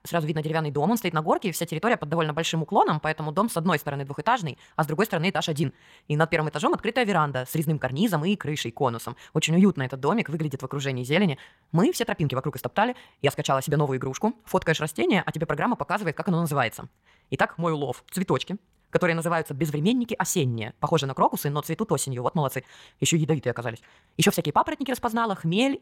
сразу видно деревянный дом. Он стоит на горке, и вся территория под довольно большим уклоном, поэтому дом с одной стороны двухэтажный, а с другой стороны этаж один. И над первым этажом открытая веранда с резным карнизом и крышей, конусом. Очень уютно этот домик, выглядит в окружении зелени. Мы все тропинки вокруг истоптали. Я скачала себе новую игрушку. Фоткаешь растение, а тебе программа показывает, как оно называется. Итак, мой улов. Цветочки, которые называются безвременники осенние. Похожи на крокусы, но цветут осенью. Вот молодцы. Еще ядовитые оказались. Еще всякие папоротники распознала, хмель